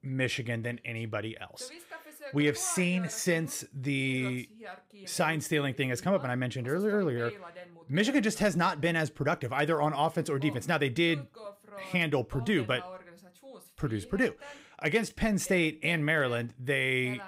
Michigan than anybody else. We have seen since the sign stealing thing has come up, and I mentioned earlier, Michigan just has not been as productive either on offense or defense. Now, they did handle Purdue, but Purdue's Purdue. Against Penn State and Maryland, they